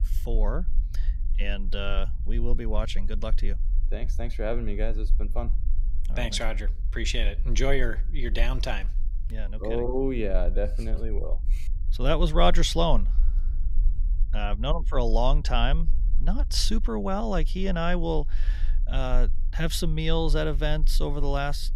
and uh we will be watching good luck to you thanks thanks for having me guys it's been fun all thanks right. roger appreciate it enjoy your your downtime yeah no kidding oh yeah definitely will so that was roger sloan i've known him for a long time not super well like he and i will uh have some meals at events over the last